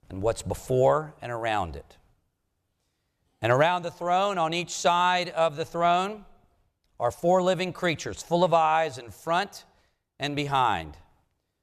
and what's before and around it. And around the throne, on each side of the throne, are four living creatures full of eyes in front and behind.